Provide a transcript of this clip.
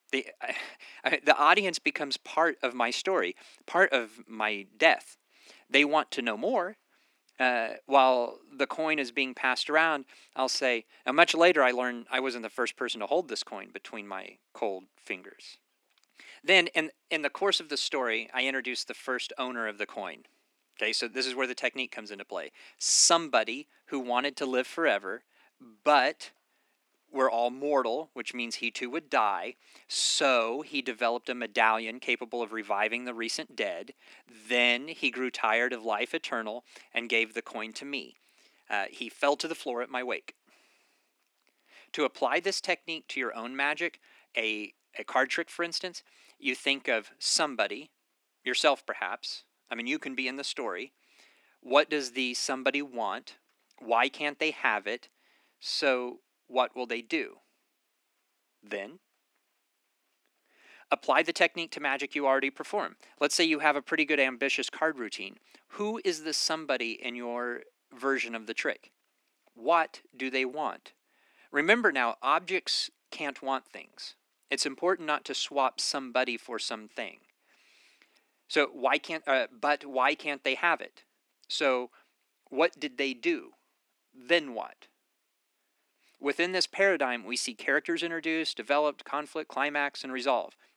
The, uh, the audience becomes part of my story, part of my death. They want to know more. Uh, while the coin is being passed around, I'll say, and much later I learned I wasn't the first person to hold this coin between my cold fingers. Then, in, in the course of the story, I introduce the first owner of the coin. Okay, so this is where the technique comes into play. Somebody who wanted to live forever, but we're all mortal, which means he too would die. So he developed a medallion capable of reviving the recent dead. Then he grew tired of life eternal and gave the coin to me. Uh, he fell to the floor at my wake. To apply this technique to your own magic, a a card trick, for instance, you think of somebody, yourself perhaps. I mean, you can be in the story. What does the somebody want? Why can't they have it? So, what will they do? Then, apply the technique to magic you already perform. Let's say you have a pretty good, ambitious card routine. Who is the somebody in your version of the trick? What do they want? Remember now, objects can't want things. It's important not to swap somebody for something. So why can't uh, but why can't they have it? So what did they do? Then what? Within this paradigm we see characters introduced, developed, conflict, climax and resolve,